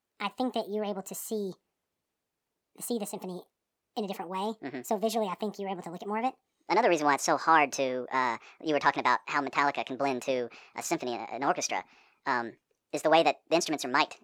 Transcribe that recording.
I think that you were able to see the see the symphony in a different way. Mm-hmm. So visually I think you were able to look at more of it. Another reason why it's so hard to uh, you were talking about how Metallica can blend to a symphony an orchestra um, is the way that the instruments are mic'd